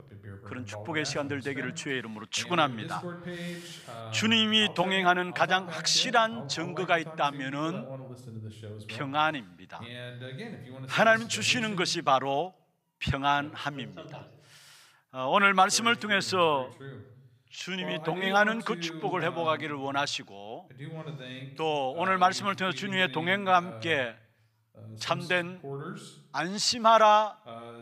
그런 축복의 시간들 되기를 주의 이름으로 추원합니다 주님이 동행하는 가장 확실한 증거가 있다면은 평안입니다 하나님이 주시는 것이 바로 평안함입니다 오늘 말씀을 통해서 주님이 동행하는 그 축복을 해보가기를 원하시고 또 오늘 말씀을 통해서 주님의 동행과 함께 참된 안심하라,